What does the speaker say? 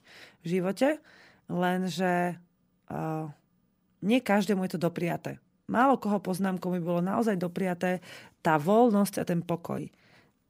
v živote. Lenže uh, nie každému je to dopriaté. Málo koho poznám, komu by bolo naozaj dopriaté tá voľnosť a ten pokoj.